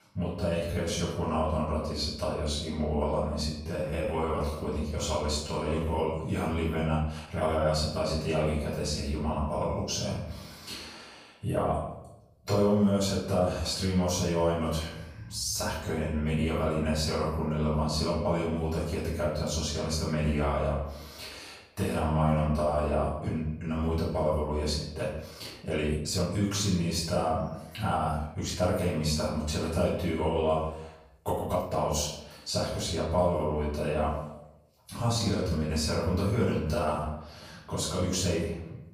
Mutta ehkä jos joku on auton ratissa tai jossakin muualla, niin sitten he voivat kuitenkin osallistua joko ihan livenä reaaliajassa tai sitten jälkikäteen siihen Jumalan palvelukseen. Ja... Toivon myös, että streamossa ei ole ainut sähköinen mediaväline seurakunnille, vaan siellä on paljon – muutakin, että käytetään sosiaalista mediaa ja tehdään mainontaa ja ym. muita palveluja sitten. Eli se on yksi niistä, ää, yksi tärkeimmistä, mutta siellä täytyy olla koko kattaus sähköisiä palveluita – ja asioita, miten seurakunta hyödyntää, koska yksi ei –